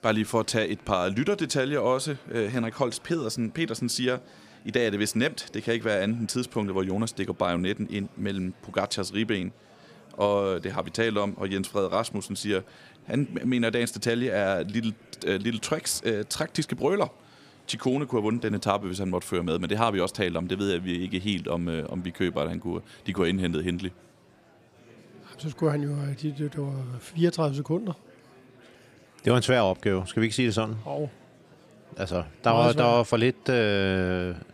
Bare lige for at tage et par lytterdetaljer også. Henrik Holst Pedersen. Pedersen siger, i dag er det vist nemt. Det kan ikke være andet end tidspunktet, hvor Jonas stikker bajonetten ind mellem Pogacars ribben. Og det har vi talt om. Og Jens Frederik Rasmussen siger, han mener, at dagens detalje er lidt uh, traktiske brøler. Ticone kunne have vundet den etappe, hvis han måtte føre med, men det har vi også talt om. Det ved jeg vi ikke helt, om, øh, om vi køber, at han kunne, de kunne have indhentet Hindley. Jamen, så skulle han jo... Det, det, det var 34 sekunder. Det var en svær opgave. Skal vi ikke sige det sådan? Jo. Oh. Altså, der, Nå, var, der var for lidt